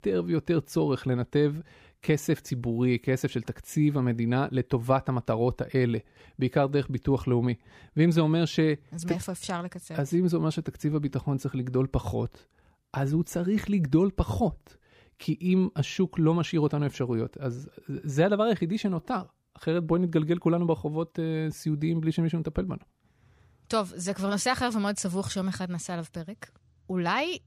ויותר צורך לנתב... כסף ציבורי, כסף של תקציב המדינה לטובת המטרות האלה, בעיקר דרך ביטוח לאומי. ואם זה אומר ש... אז מאיפה ת... אפשר לקצר? אז אם זה אומר שתקציב הביטחון צריך לגדול פחות, אז הוא צריך לגדול פחות. כי אם השוק לא משאיר אותנו אפשרויות, אז זה הדבר היחידי שנותר. אחרת בואי נתגלגל כולנו ברחובות אה, סיעודיים בלי שמישהו מטפל בנו. טוב, זה כבר נושא אחר, ומאוד סבוך, שיום אחד נעשה עליו פרק. אולי